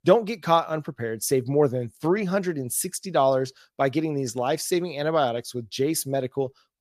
Don't get caught unprepared. Save more than $360 by getting these life saving antibiotics with Jace Medical.